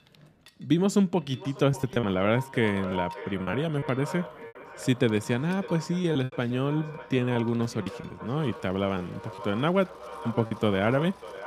vimos un poquitito este tema. La verdad es que en la primaria, me parece, sí te decían, ah, pues sí, el español tiene algunos orígenes, ¿no? Y te hablaban un poquito de náhuatl, un poquito de árabe.